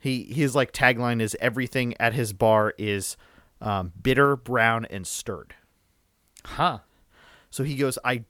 He, his, like, tagline is everything at his bar is um, bitter, brown, and stirred. Huh. So he goes, I